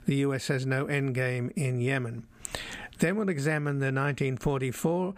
The U.S. has no endgame in Yemen. Then we'll examine the